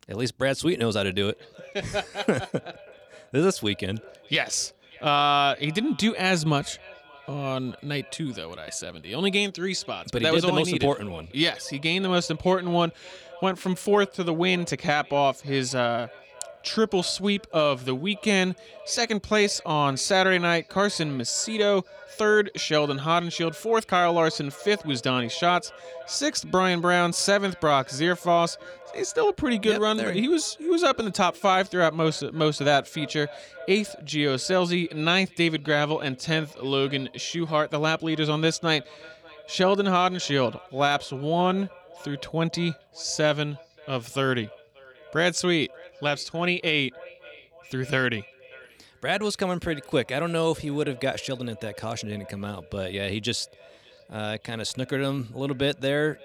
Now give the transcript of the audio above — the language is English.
At least Brad Sweet knows how to do it. this weekend. Yes. Uh, he didn't do as much on night two, though, at I 70. Only gained three spots. But, but he that did was the most needed. important one. Yes. He gained the most important one. Went from fourth to the win to cap off his. Uh, Triple sweep of the weekend. Second place on Saturday night. Carson Macedo. Third, Sheldon Hodenshield Fourth, Kyle Larson. Fifth was Donny Shots. Sixth, Brian Brown. Seventh, Brock Zierfoss. he's still a pretty good yep, run. he was. He was up in the top five throughout most most of that feature. Eighth, Gio Selzy. Ninth, David Gravel. And tenth, Logan Schuhart. The lap leaders on this night. Sheldon Hodenshield laps one through 27 of 30. Brad Sweet. Laps 28 through 30 brad was coming pretty quick i don't know if he would have got sheldon at that caution didn't come out but yeah he just uh, kind of snookered him a little bit there